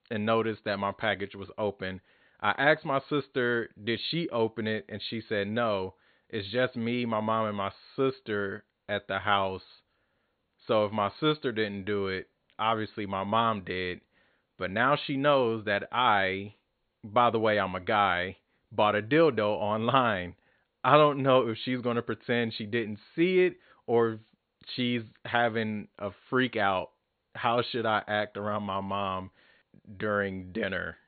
And noticed that my package was open. I asked my sister, Did she open it? And she said, No, it's just me, my mom, and my sister at the house. So if my sister didn't do it, obviously my mom did. But now she knows that I, by the way, I'm a guy, bought a dildo online. I don't know if she's gonna pretend she didn't see it or if she's having a freak out. How should I act around my mom? during dinner